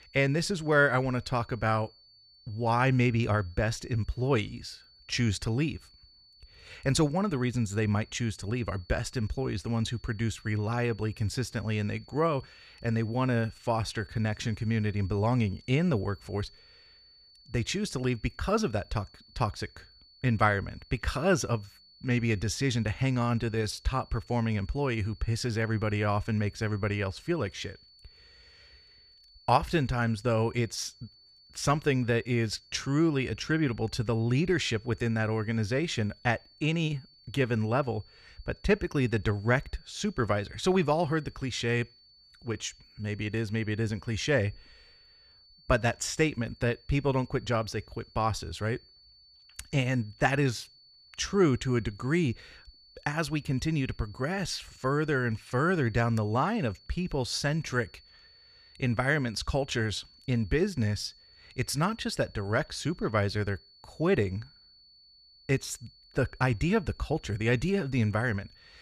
And this is where I want to talk about why maybe our best employees choose to leave. And so, one of the reasons they might choose to leave, our best employees, the ones who produce reliably, consistently, and they grow and they want to foster connection, community, and belonging in the workforce, they choose to leave because of that to- toxic environment, because of maybe a decision to hang on to this top performing employee who pisses everybody off and makes everybody else feel like shit. Oftentimes, though, it's something that is truly attributable to the leadership within that organization at any given level, but typically the direct supervisor. So we've all heard the cliche, which maybe it is, maybe it isn't cliche, but that statement that people don't quit jobs, they quit bosses, right? And that is true to a degree as we continue to progress further and further down the line of people centric. Environments, cultures in business, it's not just that direct supervisor they're quitting. It's the idea of the culture, the idea of the environment.